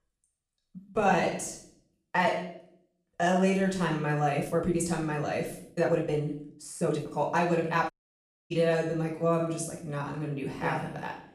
but at a later time in my life or a previous time in my life, that would have been so difficult. I would have yeah. absolutely cheat it. I would have been like, well, I'm just like, not, I'm going to do half yeah. of that.